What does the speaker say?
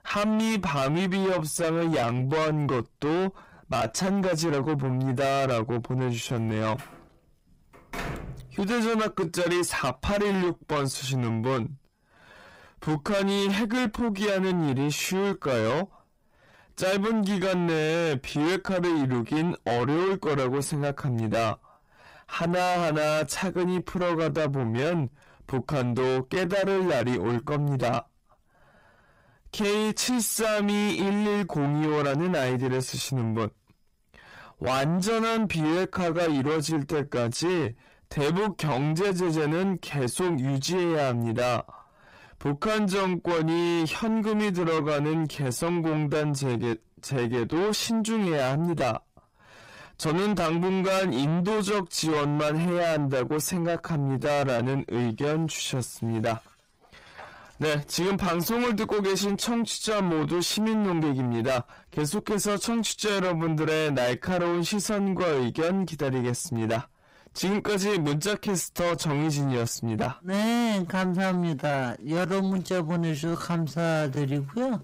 한미 방위비 협상을 양보한 것도 마찬가지라고 봅니다.라고 보내주셨네요. 휴대전화 끝자리 4816번 쓰시는 분, 북한이 핵을 포기하는 일이 쉬울까요? 짧은 기간 내에 비핵화를 이루긴 어려울 거라고 생각합니다. 하나하나 차근히 풀어가다 보면 북한도 깨달을 날이 올 겁니다. K732 11025라는 아이디를 쓰시는 분. 완전한 비핵화가 이루어질 때까지 대북 경제 제재는 계속 유지해야 합니다. 북한 정권이 현금이 들어가는 개성공단 재개, 재개도 신중해야 합니다. 저는 당분간 인도적 지원만 해야 한다고 생각합니다. 라는 의견 주셨습니다. 네, 지금 방송을 듣고 계신 청취자 모두 시민 농객입니다. 계속해서 청취자 여러분들의 날카로운 시선과 의견 기다리겠습니다. 지금까지 문자 캐스터 정희진이었습니다. 네, 감사합니다. 여러 문자 보내 주셔서 감사드리고요.